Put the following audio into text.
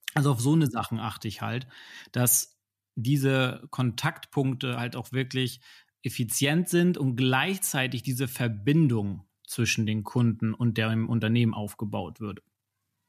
Also auf so eine Sachen achte ich halt, dass diese Kontaktpunkte halt auch wirklich effizient sind und gleichzeitig diese Verbindung zwischen den Kunden und dem Unternehmen aufgebaut wird.